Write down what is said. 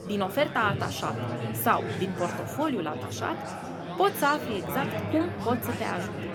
din oferta atașată sau din portofoliul atașat, poți să afli exact cum pot să te ajut.